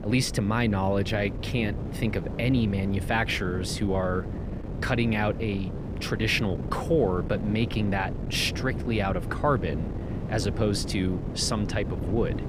at least to my knowledge, I can't think of any manufacturers who are cutting out a Traditional core, but making that strictly out of carbon, as opposed to some type of wood.